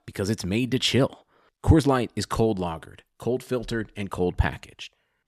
because it's made to chill. Coors Light is cold lagered, cold filtered, and cold packaged.